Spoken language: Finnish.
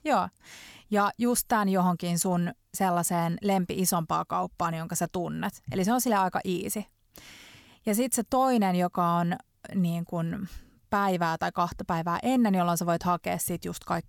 joo. Ja just tämän johonkin sun sellaiseen lempi isompaa kauppaan, jonka sä tunnet. Eli se on sille aika iisi. Ja sitten se toinen, joka on niin päivää tai kahta päivää ennen, jolloin sä voit hakea siitä just